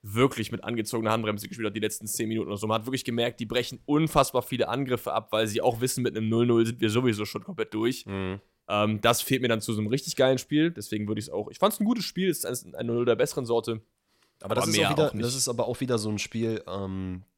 wirklich mit angezogener Handbremse gespielt hat die letzten 10 Minuten oder so. Man hat wirklich gemerkt, die brechen unfassbar viele Angriffe ab, weil sie auch wissen, mit einem 0-0 sind wir sowieso schon komplett durch. Mhm. Ähm, das fehlt mir dann zu so einem richtig geilen Spiel. Deswegen würde ich es auch. Ich fand es ein gutes Spiel, es ist eine ein 0 der besseren Sorte. Aber, das, aber ist auch wieder, auch das ist aber auch wieder so ein Spiel, ähm,